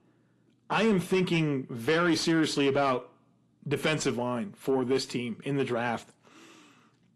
I am thinking very seriously about defensive line for this team in the draft.